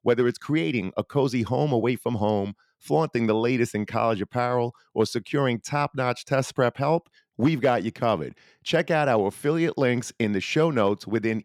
Whether it's creating a cozy home away from home, flaunting the latest in college apparel, or securing top notch test prep help, We've got you covered. Check out our affiliate links in the show notes within